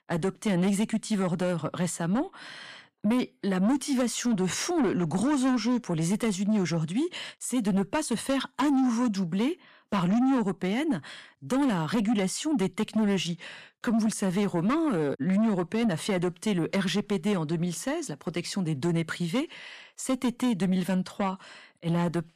adopté un executive order récemment. Mais la motivation de fond, le, le gros enjeu pour les États-Unis aujourd'hui, c'est de ne pas se faire à nouveau doubler par l'Union européenne dans la régulation des technologies. Comme vous le savez, Romain, euh, l'Union européenne a fait adopter le RGPD en 2016, la protection des données privées. Cet été 2023, elle a